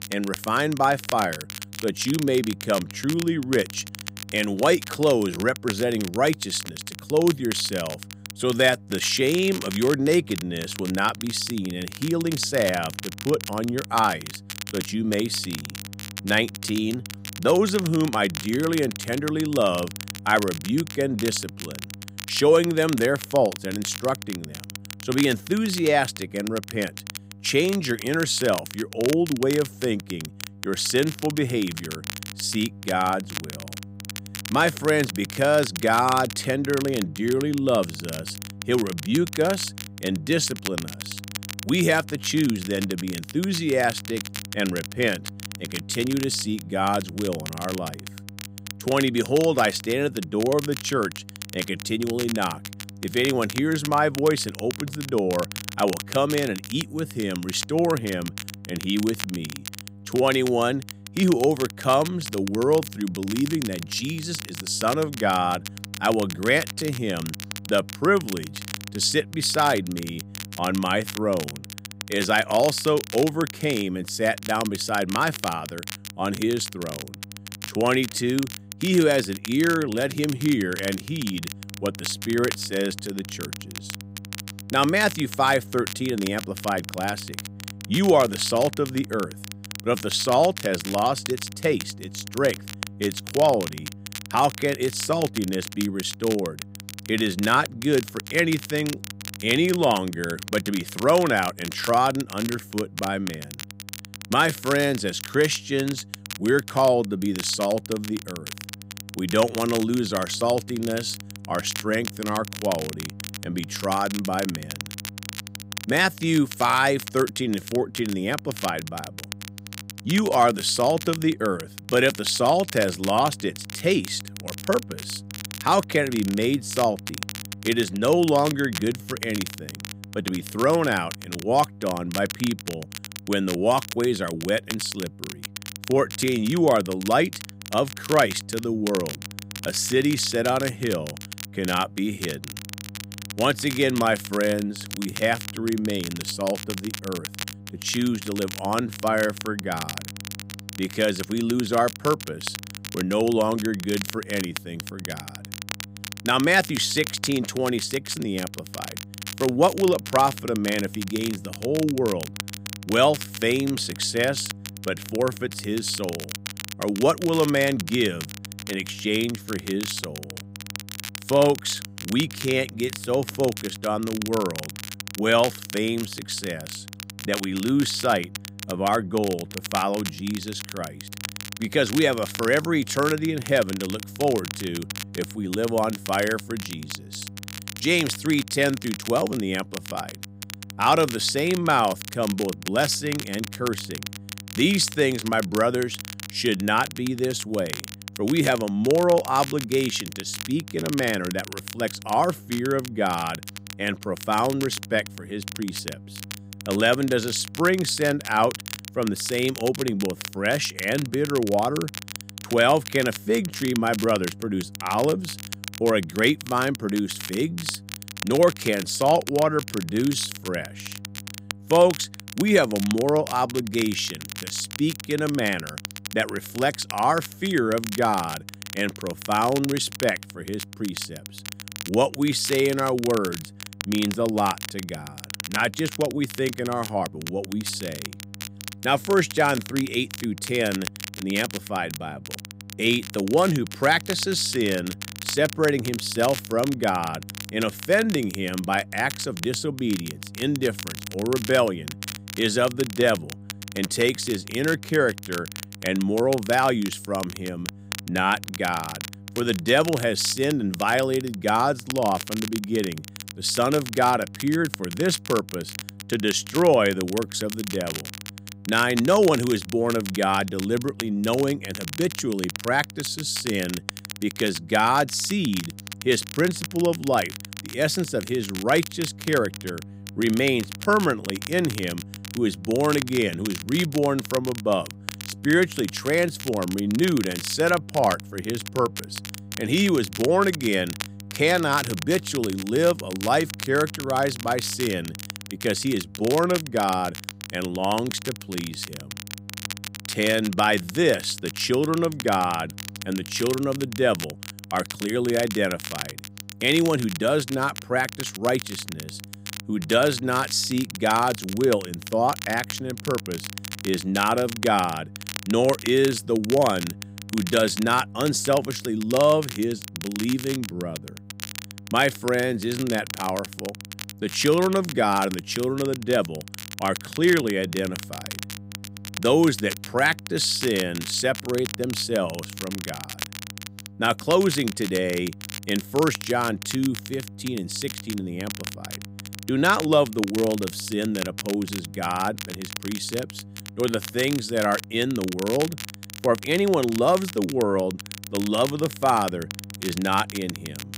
and refined by fire so that you may become truly rich. And white clothes representing righteousness to clothe yourself so that the shame of your nakedness will not be seen, and healing salve to put on your eyes so that you may see. 19. Those of whom I dearly and tenderly love, I rebuke and discipline, showing them their faults and instructing them. So be enthusiastic and repent. Change your inner self, your old way of thinking, your sinful behavior. Seek God's will. My friends, because God tenderly and dearly loves us, He'll rebuke us and discipline us. We have to choose then to be enthusiastic and repent and continue to seek God's will in our life. 20. Behold, I stand at the door of the church and continually knock. If anyone hears my voice and opens the door, I will come in and eat with him, restore him, and he with me. 21. He who overcomes the world through believing that Jesus is the Son of God I will grant to him the privilege to sit beside me on my throne as I also overcame and sat down beside my Father on his throne 22 He who has an ear let him hear and heed what the Spirit says to the churches Now Matthew 5:13 in the Amplified Classic You are the salt of the earth but if the salt has lost its taste, its strength, its quality, how can its saltiness be restored? It is not good for anything any longer but to be thrown out and trodden underfoot by men. My friends, as Christians, we're called to be the salt of the earth. We don't want to lose our saltiness, our strength, and our quality, and be trodden by men. Matthew five, thirteen and fourteen in the Amplified Bible. You are the salt of the earth. But if the salt has lost its taste or purpose, how can it be made salty? It is no longer good for anything but to be thrown out and walked on by people when the walkways are wet and slippery. 14. You are the light of Christ to the world. A city set on a hill cannot be hidden. Once again, my friends, we have to remain the salt of the earth to choose to live on fire for God because if we lose our purpose we're no longer good for anything for God now Matthew 16:26 in the amplified for what will it profit a man if he gains the whole world wealth fame success but forfeits his soul or what will a man give in exchange for his soul folks we can't get so focused on the world wealth fame success that we lose sight of our goal to follow Jesus Christ because we have a forever eternity in heaven to look forward to if we live on fire for Jesus. James 3:10 through 12 in the amplified. Out of the same mouth come both blessing and cursing. These things, my brothers, should not be this way, for we have a moral obligation to speak in a manner that reflects our fear of God and profound respect for his precepts. 11. Does a spring send out from the same opening both fresh and bitter water? 12. Can a fig tree, my brothers, produce olives, or a grapevine produce figs? Nor can salt water produce fresh. Folks, we have a moral obligation to speak in a manner that reflects our fear of God and profound respect for His precepts. What we say in our words. Means a lot to God, not just what we think in our heart, but what we say. Now, 1 John 3 8 through 10 in the Amplified Bible 8 The one who practices sin, separating himself from God, and offending him by acts of disobedience, indifference, or rebellion is of the devil and takes his inner character and moral values from him, not God. For the devil has sinned and violated God's law from the beginning. The Son of God appeared for this purpose to destroy the works of the devil. Nay, no one who is born of God deliberately, knowing and habitually practices sin, because God's seed, His principle of life, the essence of His righteous character, remains permanently in him who is born again, who is reborn from above, spiritually transformed, renewed, and set apart for His purpose. And he who is born again cannot habitually live a life characterized by sin because he is born of God and longs to please him. 10. By this the children of God and the children of the devil are clearly identified. Anyone who does not practice righteousness, who does not seek God's will in thought, action, and purpose, is not of God, nor is the one who does not unselfishly love his believing brother my friends isn't that powerful the children of god and the children of the devil are clearly identified those that practice sin separate themselves from god now closing today in 1 john 2:15 and 16 in the amplified do not love the world of sin that opposes god and his precepts nor the things that are in the world for if anyone loves the world, the love of the Father is not in him.